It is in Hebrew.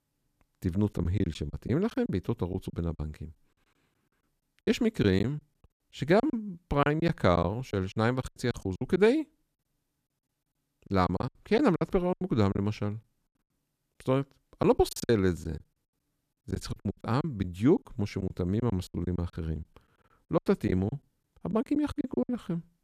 תבנו תמהיל שמתאים לכם, בעיתות תרוצו בין הבנקים. יש מקרים שגם פריים יקר של 2.5% הוא כדי? למה? כי אין עמלת פירעון מוקדם למשל. זאת אומרת, אני לא פוסל את זה. זה צריך להיות מותאם בדיוק כמו שמותאמים המסלולים האחרים. לא תתאימו, הבנקים יחגגו עליכם.